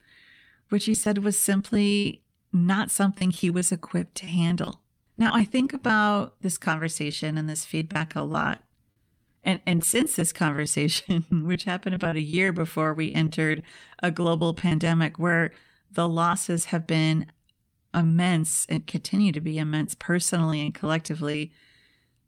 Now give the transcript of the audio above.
which he said was simply not something he was equipped to handle. Now I think about this conversation and this feedback a lot. And and since this conversation, which happened about a year before we entered a global pandemic where the losses have been immense and continue to be immense personally and collectively.